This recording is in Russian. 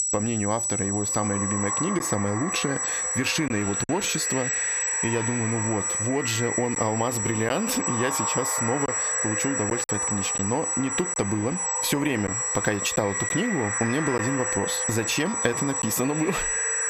по мнению автора, его самая любимая книга, самая лучшая, вершина его творчества. И я думаю, ну вот, вот же он алмаз-бриллиант, и я сейчас снова получу удовольствие от книжки. Но не тут-то было. Все время, пока я читал эту книгу, у меня был один вопрос. Зачем это написано было?